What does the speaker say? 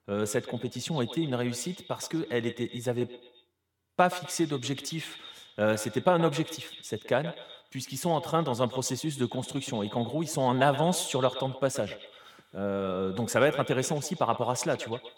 cette compétition était une réussite parce qu'ils était, n'avaient pas fixé d'objectif. Euh, c'était pas un objectif cette canne puisqu'ils sont en train dans un processus de construction et qu'en gros ils sont en avance sur leur temps de passage. Euh, donc, ça va être intéressant aussi par rapport à cela, tu vois, euh,